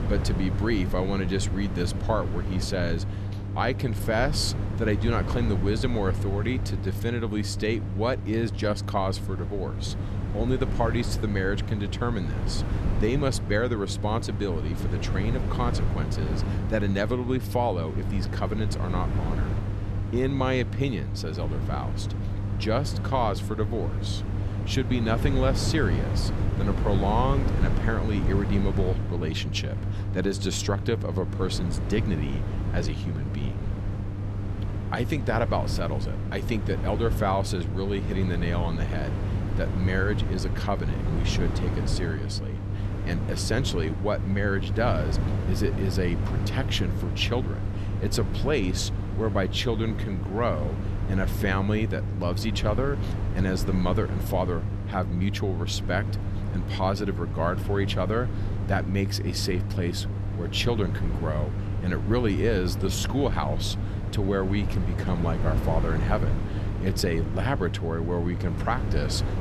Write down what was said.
But to be brief, I want to just read this part where he says, I confess that I do not claim the wisdom or authority to definitively state what is just cause for divorce. Only the parties to the marriage can determine this. They must bear the responsibility for the train of consequences that inevitably follow if these covenants are not honored. In my opinion, says Elder Faust, just cause for divorce should be nothing less serious than a prolonged and apparently irredeemable relationship that is destructive of a person's dignity as a human being. I think that about settles it. I think that Elder Faust is really hitting the nail on the head that marriage is a covenant and we should take it seriously. And essentially, what marriage does is it is a protection for children. It's a place whereby children can grow in a family that loves each other. And as the mother and father have mutual respect and positive regard for each other, that makes a safe place. Where children can grow. And it really is the schoolhouse to where we can become like our Father in heaven. It's a laboratory where we can practice